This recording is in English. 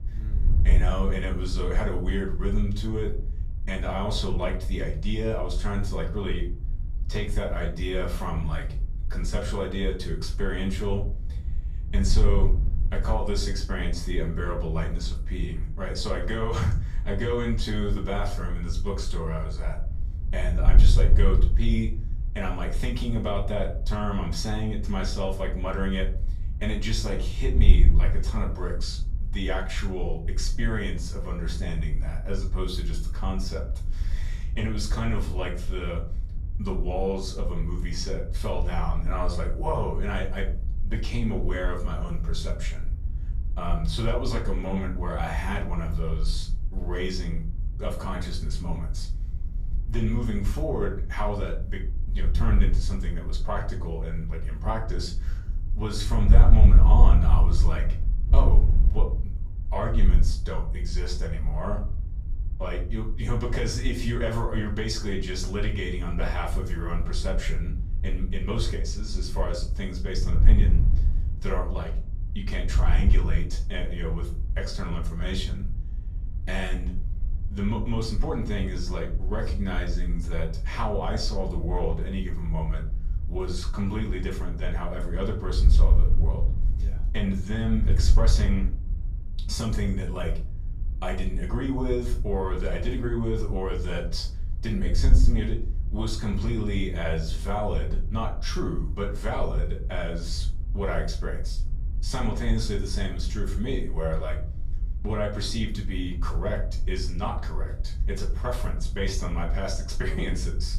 mm-hmm. you know, and it was a, had a weird rhythm to it and I also liked the idea. I was trying to like really take that idea from like conceptual idea to experiential. And so i call this experience the unbearable lightness of peeing right so i go i go into the bathroom in this bookstore i was at and i'm just like go to pee and i'm like thinking about that term i'm saying it to myself like muttering it and it just like hit me like a ton of bricks the actual experience of understanding that as opposed to just the concept and it was kind of like the the walls of a movie set fell down and i was like whoa and i i Became aware of my own perception, um, so that was like a moment where I had one of those raising of consciousness moments. Then moving forward, how that be, you know turned into something that was practical and like in practice was from that moment on. I was like, oh, what arguments don't exist anymore? Like you, you know because if you're ever you're basically just litigating on behalf of your own perception. In, in most cases as mm-hmm. far as things based on opinion that are like you can't triangulate uh, you know with external information and the mo- most important thing is like recognizing that how i saw the world at any given moment was completely different than how every other person saw the world yeah and them expressing something that like i didn't agree with or that i did agree with or that didn't make sense to me or did, was completely as valid, not true, but valid as what I experienced. Simultaneously, the same is true for me, where like what I perceive to be correct is not correct. It's a preference based on my past experiences,